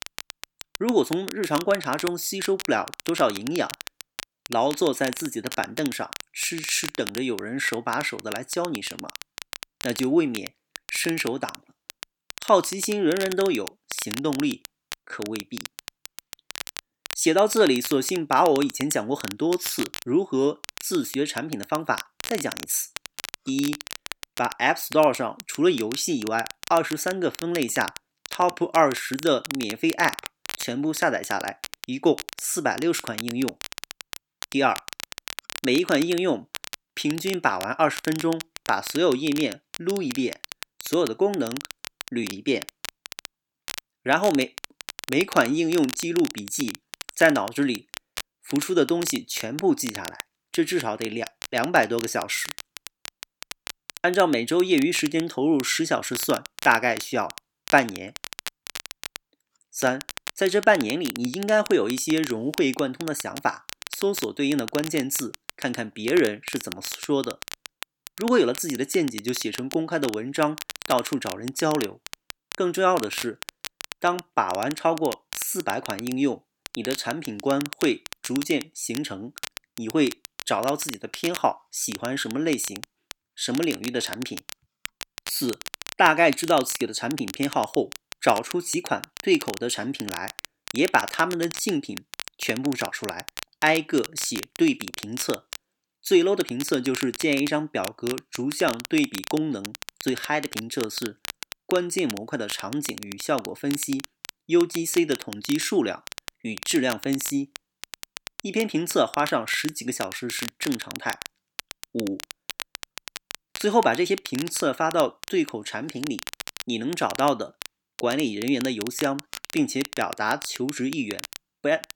。如果从日常观察中吸收不了多少营养，劳坐在自己的板凳上，痴痴等着有人手把手的来教你什么。那就未免伸手党了。好奇心人人都有，行动力可未必。写到这里，索性把我以前讲过很多次如何自学产品的方法再讲一次。第一，把 App Store 上除了游戏以外，二十三个分类下 Top 二十的免费 App 全部下载下来，一共四百六十款应用。第二，每一款应用平均把玩二十分钟，把所有页面。撸一遍，所有的功能捋一遍，然后每每款应用记录笔记，在脑子里浮出的东西全部记下来，这至少得两两百多个小时。按照每周业余时间投入十小时算，大概需要半年。三，在这半年里，你应该会有一些融会贯通的想法，搜索对应的关键字，看看别人是怎么说的。如果有了自己的见解，就写成公开的文章，到处找人交流。更重要的是，当把玩超过四百款应用，你的产品观会逐渐形成，你会找到自己的偏好，喜欢什么类型、什么领域的产品。四，大概知道自己的产品偏好后，找出几款对口的产品来，也把他们的竞品全部找出来，挨个写对比评测。最 low 的评测就是建一张表格，逐项对比功能；最嗨的评测是关键模块的场景与效果分析、UGC 的统计数量与质量分析。一篇评测花上十几个小时是正常态。五，最后把这些评测发到对口产品里，你能找到的管理人员的邮箱，并且表达求职意愿，不